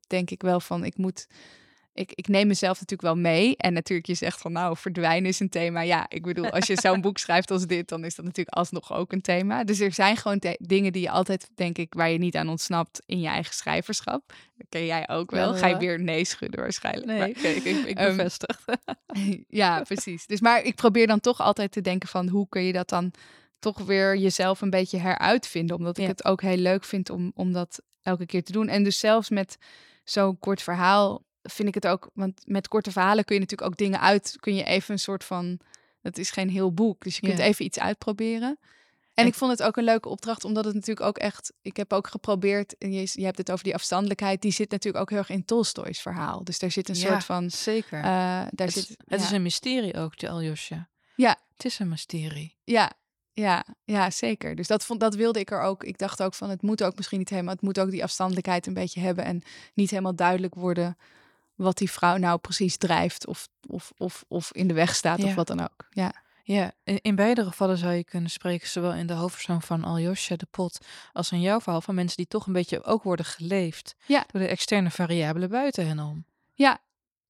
denk ik wel van ik moet ik, ik neem mezelf natuurlijk wel mee. En natuurlijk, je zegt van nou: verdwijnen is een thema. Ja, ik bedoel, als je zo'n boek schrijft als dit, dan is dat natuurlijk alsnog ook een thema. Dus er zijn gewoon te- dingen die je altijd, denk ik, waar je niet aan ontsnapt in je eigen schrijverschap. Dat ken jij ook wel? wel ja. Ga je weer nee schudden, waarschijnlijk? Nee, maar, okay, ik, ik, ik bevestig. Um, ja, precies. Dus maar ik probeer dan toch altijd te denken: van... hoe kun je dat dan toch weer jezelf een beetje heruitvinden? Omdat ik ja. het ook heel leuk vind om, om dat elke keer te doen. En dus zelfs met zo'n kort verhaal. Vind ik het ook, want met korte verhalen kun je natuurlijk ook dingen uit. Kun je even een soort van. Het is geen heel boek. Dus je kunt yeah. even iets uitproberen. En, en ik vond het ook een leuke opdracht, omdat het natuurlijk ook echt. Ik heb ook geprobeerd. En je, je hebt het over die afstandelijkheid, die zit natuurlijk ook heel erg in Tolstoys verhaal. Dus daar zit een ja, soort van. Zeker, uh, het, dit, het ja. is een mysterie ook, Aljosje. Ja, het is een mysterie. Ja, ja, ja zeker. Dus dat, vond, dat wilde ik er ook. Ik dacht ook van het moet ook misschien niet helemaal, het moet ook die afstandelijkheid een beetje hebben en niet helemaal duidelijk worden. Wat die vrouw nou precies drijft, of, of, of, of in de weg staat, ja. of wat dan ook. Ja, ja. In, in beide gevallen zou je kunnen spreken, zowel in de hoofdpersoon van Aljosja, de pot, als in jouw verhaal, van mensen die toch een beetje ook worden geleefd ja. door de externe variabelen buiten hen om. Ja.